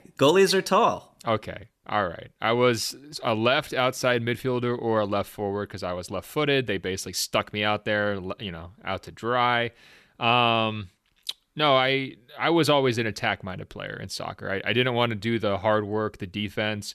Goalies are tall. Okay. All right. I was a left outside midfielder or a left forward because I was left footed. They basically stuck me out there, you know, out to dry. Um, no, I I was always an attack minded player in soccer. I, I didn't want to do the hard work, the defense.